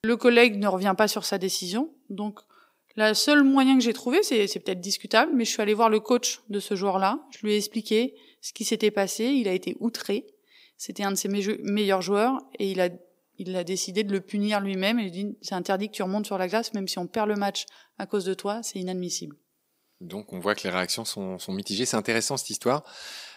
Le collègue ne revient pas sur sa décision. Donc, la seul moyen que j'ai trouvé, c'est, c'est peut-être discutable, mais je suis allé voir le coach de ce joueur-là. Je lui ai expliqué ce qui s'était passé. Il a été outré. C'était un de ses me- meilleurs joueurs, et il a, il a décidé de le punir lui-même. Et il dit "C'est interdit que tu remontes sur la glace, même si on perd le match à cause de toi. C'est inadmissible." Donc on voit que les réactions sont, sont mitigées, c'est intéressant cette histoire.